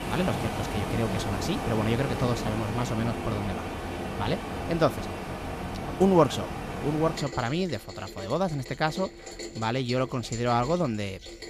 ¿vale? Los Los que yo creo que son así. Pero bueno, yo creo que todos sabemos más o menos por dónde va. ¿Vale? Entonces, un workshop. Un workshop para mí de fotógrafo de bodas en este caso, ¿vale? Yo lo considero algo donde.